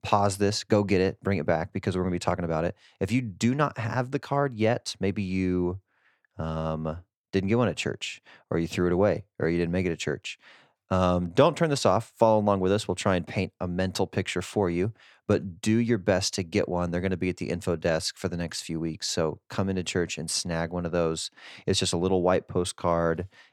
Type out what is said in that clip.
pause this, go get it, bring it back because we're going to be talking about it. If you do not have the card yet, maybe you. Um, didn't get one at church, or you threw it away, or you didn't make it to church. Um, don't turn this off. Follow along with us. We'll try and paint a mental picture for you, but do your best to get one. They're going to be at the info desk for the next few weeks. So come into church and snag one of those. It's just a little white postcard,